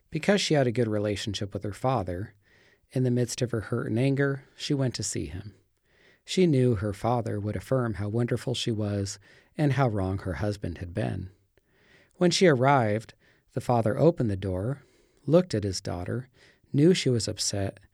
Because she had a good relationship with her father, in the midst of her hurt and anger, she went to see him. She knew her father would affirm how wonderful she was and how wrong her husband had been. When she arrived, the father opened the door, looked at his daughter, knew she was upset,